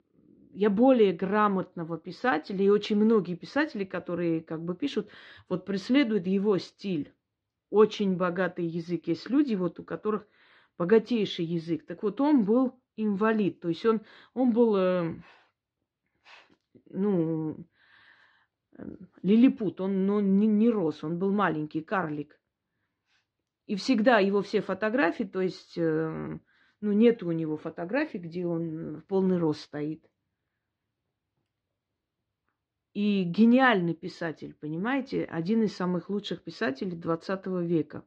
я, более грамотного писателя, и очень многие писатели, которые как бы пишут, вот преследуют его стиль. Очень богатый язык есть люди, вот у которых богатейший язык. Так вот, он был инвалид, то есть он, он был, ну, Лилипут, он, он не рос, он был маленький, карлик. И всегда его все фотографии, то есть, ну, нет у него фотографий, где он в полный рост стоит. И гениальный писатель, понимаете, один из самых лучших писателей 20 века.